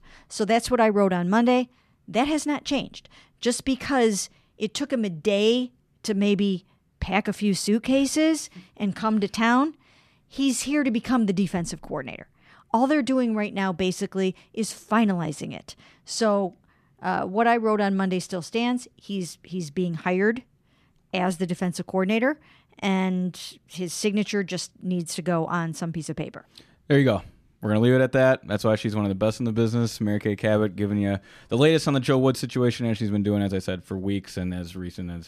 so that's what i wrote on monday that has not changed just because it took him a day to maybe pack a few suitcases and come to town he's here to become the defensive coordinator all they're doing right now basically is finalizing it so uh, what i wrote on monday still stands he's he's being hired as the defensive coordinator and his signature just needs to go on some piece of paper there you go we're going to leave it at that. That's why she's one of the best in the business. Mary Kay Cabot giving you the latest on the Joe Woods situation and she's been doing, as I said, for weeks and as recent as